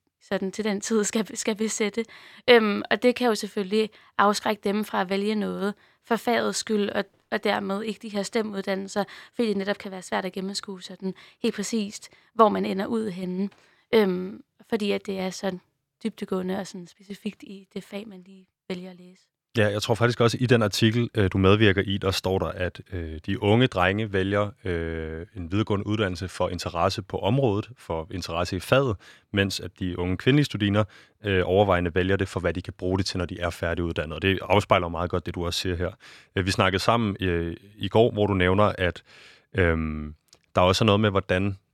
sådan, til den tid skal, skal besætte. Øhm, og det kan jo selvfølgelig afskrække dem fra at vælge noget for fagets skyld, og, og dermed ikke de her stemmeuddannelser, fordi det netop kan være svært at gennemskue sådan, helt præcist, hvor man ender ud henne, øhm, fordi at det er så dybtegående og sådan specifikt i det fag, man lige vælger at læse. Ja, jeg tror faktisk også, at i den artikel, du medvirker i, der står der, at de unge drenge vælger en videregående uddannelse for interesse på området, for interesse i faget, mens at de unge kvindelige studiner overvejende vælger det for, hvad de kan bruge det til, når de er færdiguddannet. Og det afspejler meget godt det, du også siger her. Vi snakkede sammen i går, hvor du nævner, at øhm, der er også er noget med, hvordan,